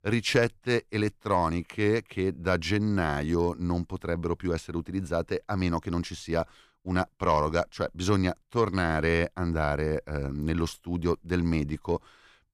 Ricette elettroniche che da gennaio non potrebbero più essere utilizzate a meno che non ci sia una proroga, cioè bisogna tornare, andare eh, nello studio del medico